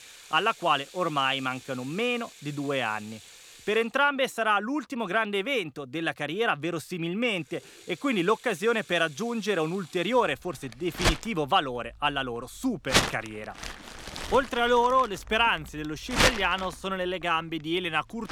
alla quale ormai mancano meno di due anni. Per entrambe sarà l'ultimo grande evento della carriera verosimilmente, e quindi l'occasione per aggiungere un ulteriore, forse definitivo, valore alla loro super carriera. Oltre a loro, le speranze dello sci italiano sono nelle gambe di Elena